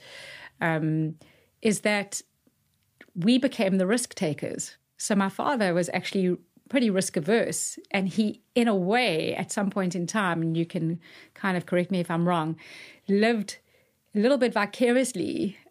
Um, is that we became the risk takers? So my father was actually pretty risk averse, and he, in a way, at some point in time, and you can kind of correct me if I'm wrong, lived. A little bit vicariously,